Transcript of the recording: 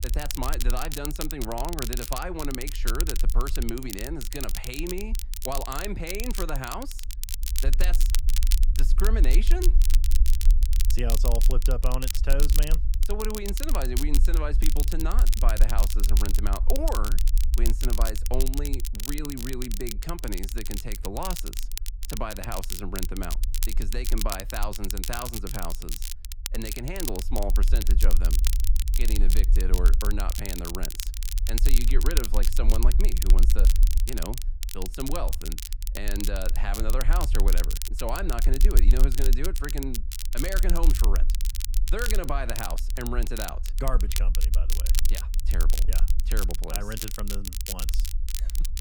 that, that's my, that I've done something wrong, or that if I want to make sure that the person moving in is going to pay me while I'm paying for the house, that that's discrimination. See how it's all flipped up on its toes, man? So, what do we incentivize? We incentivize people to not buy the houses and rent them out, or we incentivize only really, really big companies that can take the losses to buy the houses and rent them out because they can buy thousands and thousands of houses and they can handle a small percentage of them getting evicted or, or not paying their rents. And so you get rid of like someone like me who wants to, you know, build some wealth and, and uh, have another house or whatever. And so I'm not going to do it. You know, who's going to do it? Freaking American homes for rent. They're going to buy the house and rent it out. Garbage company, by the way. Yeah. Terrible. Yeah. Terrible place. I rented from them once